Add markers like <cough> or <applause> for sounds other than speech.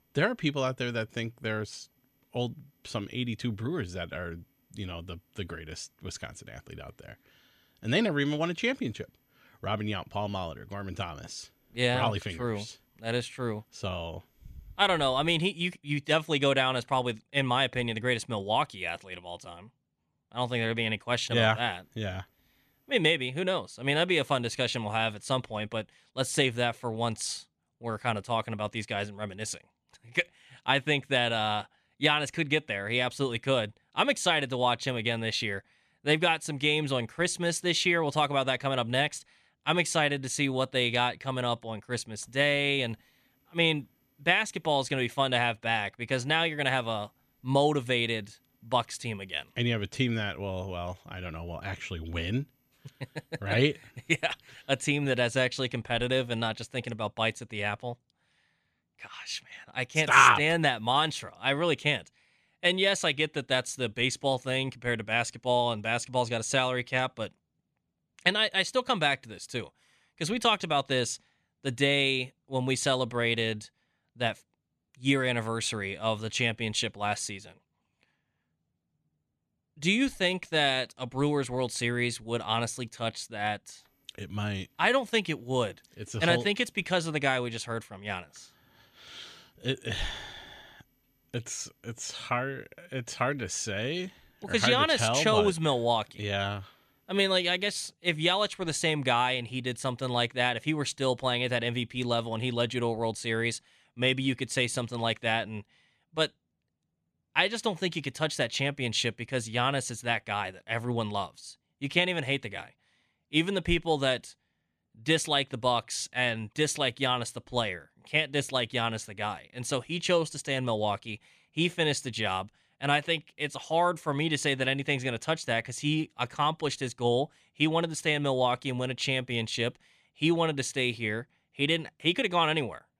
There are people out there that think there's old some 82 Brewers that are, you know, the the greatest Wisconsin athlete out there. And they never even won a championship. Robin Young, Paul Molitor, Gorman Thomas. Yeah. Fingers. True. That is true. So I don't know. I mean, he you, you definitely go down as probably, in my opinion, the greatest Milwaukee athlete of all time. I don't think there'd be any question yeah, about that. Yeah. I mean, maybe. Who knows? I mean, that'd be a fun discussion we'll have at some point, but let's save that for once we're kind of talking about these guys and reminiscing. <laughs> I think that uh Giannis could get there. He absolutely could. I'm excited to watch him again this year. They've got some games on Christmas this year. We'll talk about that coming up next. I'm excited to see what they got coming up on Christmas Day and I mean, basketball is going to be fun to have back because now you're going to have a motivated Bucks team again. And you have a team that will well, I don't know, will actually win. Right? <laughs> yeah. A team that's actually competitive and not just thinking about bites at the apple. Gosh, man. I can't Stop. stand that mantra. I really can't. And yes, I get that that's the baseball thing compared to basketball, and basketball's got a salary cap. But, and I, I still come back to this too, because we talked about this the day when we celebrated that year anniversary of the championship last season. Do you think that a Brewers World Series would honestly touch that? It might. I don't think it would. It's a and whole... I think it's because of the guy we just heard from, Giannis. It... It's it's hard it's hard to say. because well, Giannis tell, chose but, Milwaukee. Yeah, I mean, like I guess if Yelich were the same guy and he did something like that, if he were still playing at that MVP level and he led you to a World Series, maybe you could say something like that. And but I just don't think you could touch that championship because Giannis is that guy that everyone loves. You can't even hate the guy, even the people that. Dislike the Bucks and dislike Giannis the player. Can't dislike Giannis the guy. And so he chose to stay in Milwaukee. He finished the job, and I think it's hard for me to say that anything's going to touch that because he accomplished his goal. He wanted to stay in Milwaukee and win a championship. He wanted to stay here. He didn't. He could have gone anywhere.